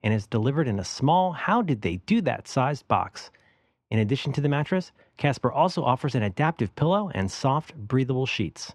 and is delivered in a small, how did they do that sized box. In addition to the mattress, Casper also offers an adaptive pillow and soft, breathable sheets.